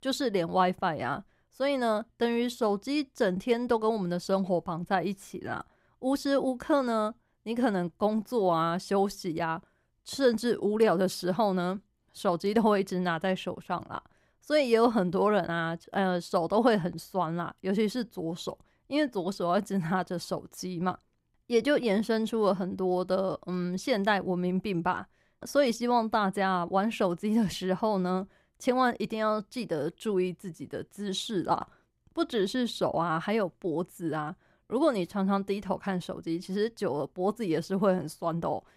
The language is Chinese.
就是连 WiFi 啊，所以呢，等于手机整天都跟我们的生活绑在一起啦。无时无刻呢，你可能工作啊、休息啊，甚至无聊的时候呢，手机都会一直拿在手上啦。所以也有很多人啊，呃，手都会很酸啦，尤其是左手，因为左手一直拿着手机嘛，也就延伸出了很多的嗯现代文明病吧。所以希望大家玩手机的时候呢，千万一定要记得注意自己的姿势啦，不只是手啊，还有脖子啊。如果你常常低头看手机，其实久了脖子也是会很酸的哦